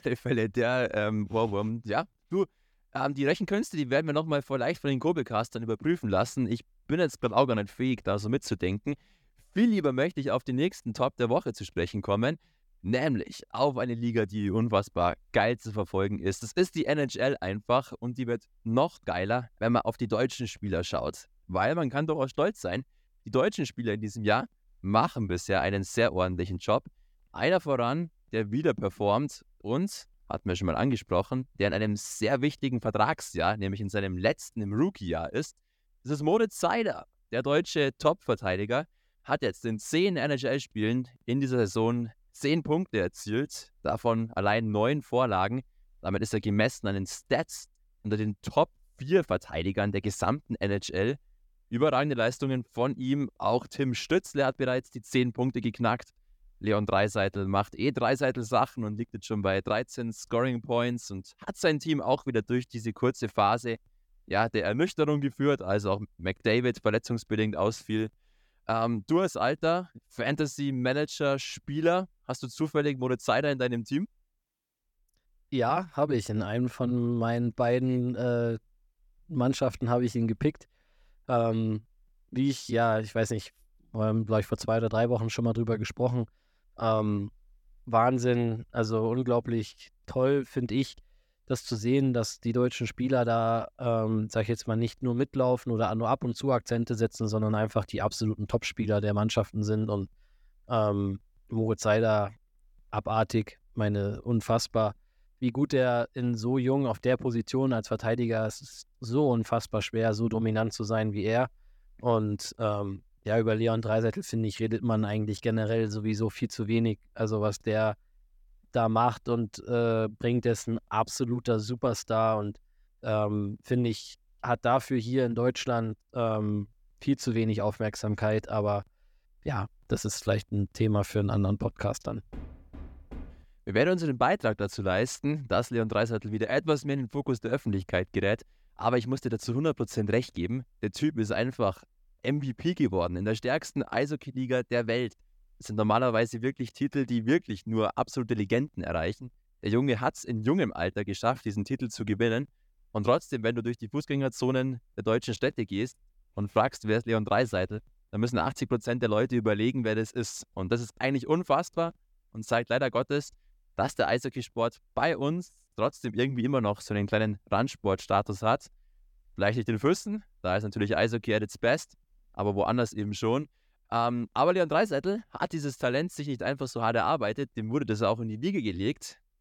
der Fälle, ähm, der Ohrwurm. Ja, du, ähm, die Rechenkünste, die werden wir nochmal vielleicht von den Kobelcastern überprüfen lassen. Ich. Ich bin jetzt gerade auch gar nicht fähig, da so mitzudenken. Viel lieber möchte ich auf den nächsten Top der Woche zu sprechen kommen, nämlich auf eine Liga, die unfassbar geil zu verfolgen ist. Das ist die NHL einfach und die wird noch geiler, wenn man auf die deutschen Spieler schaut. Weil man kann durchaus stolz sein, die deutschen Spieler in diesem Jahr machen bisher einen sehr ordentlichen Job. Einer voran, der wieder performt und hat mir schon mal angesprochen, der in einem sehr wichtigen Vertragsjahr, nämlich in seinem letzten im Rookie-Jahr ist, das ist Moritz Seider, der deutsche Topverteidiger, hat jetzt in zehn NHL-Spielen in dieser Saison zehn Punkte erzielt, davon allein neun Vorlagen. Damit ist er gemessen an den Stats unter den Top-4 Verteidigern der gesamten NHL. Überragende Leistungen von ihm, auch Tim Stützle hat bereits die zehn Punkte geknackt. Leon Dreiseitel macht eh Dreiseidel-Sachen und liegt jetzt schon bei 13 Scoring Points und hat sein Team auch wieder durch diese kurze Phase. Ja, der Ernüchterung geführt, also auch McDavid verletzungsbedingt ausfiel. Ähm, du als Alter, Fantasy Manager, Spieler, hast du zufällig Seider in deinem Team? Ja, habe ich. In einem von meinen beiden äh, Mannschaften habe ich ihn gepickt. Ähm, wie ich, ja, ich weiß nicht, wir haben ähm, gleich vor zwei oder drei Wochen schon mal drüber gesprochen. Ähm, Wahnsinn, also unglaublich toll, finde ich. Das zu sehen, dass die deutschen Spieler da, ähm, sag ich jetzt mal, nicht nur mitlaufen oder nur ab und zu Akzente setzen, sondern einfach die absoluten Topspieler der Mannschaften sind und ähm, Moritz Seider abartig, meine unfassbar. Wie gut er in so jung auf der Position als Verteidiger ist, ist, so unfassbar schwer, so dominant zu sein wie er. Und ähm, ja, über Leon Dreisettel, finde ich, redet man eigentlich generell sowieso viel zu wenig. Also, was der da macht und äh, bringt es ein absoluter Superstar und ähm, finde ich, hat dafür hier in Deutschland ähm, viel zu wenig Aufmerksamkeit, aber ja, das ist vielleicht ein Thema für einen anderen Podcast dann. Wir werden uns Beitrag dazu leisten, dass Leon Dreisattel wieder etwas mehr in den Fokus der Öffentlichkeit gerät, aber ich muss dir dazu 100% recht geben, der Typ ist einfach MVP geworden in der stärksten Eishockey-Liga der Welt. Das sind normalerweise wirklich Titel, die wirklich nur absolute Legenden erreichen. Der Junge hat es in jungem Alter geschafft, diesen Titel zu gewinnen. Und trotzdem, wenn du durch die Fußgängerzonen der deutschen Städte gehst und fragst, wer ist Leon Dreiseite, dann müssen 80 der Leute überlegen, wer das ist. Und das ist eigentlich unfassbar und zeigt leider Gottes, dass der Eishockeysport bei uns trotzdem irgendwie immer noch so einen kleinen Randsportstatus hat. Vielleicht nicht den Füßen, da ist natürlich Eishockey at its best, aber woanders eben schon. Aber Leon Dreiseitel hat dieses Talent sich nicht einfach so hart erarbeitet, dem wurde das auch in die Wiege gelegt.